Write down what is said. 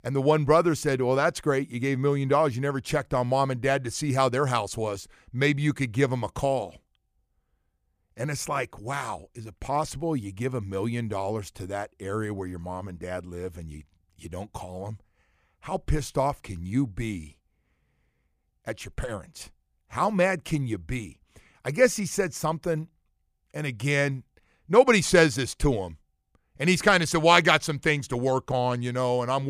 and the one brother said, "Well, that's great. You gave a million dollars. You never checked on mom and dad to see how their house was. Maybe you could give them a call." and it's like wow is it possible you give a million dollars to that area where your mom and dad live and you you don't call them how pissed off can you be at your parents how mad can you be. i guess he said something and again nobody says this to him and he's kind of said well i got some things to work on you know and i'm